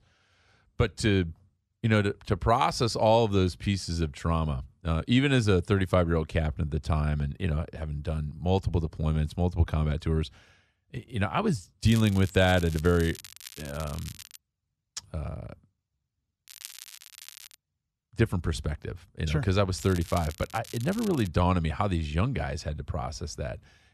but to you know to, to process all of those pieces of trauma uh, even as a 35 year old captain at the time and you know having done multiple deployments multiple combat tours you know, I was dealing with that at a very um, uh, different perspective You because know, sure. I was thirty-five. But I, it never really dawned on me how these young guys had to process that.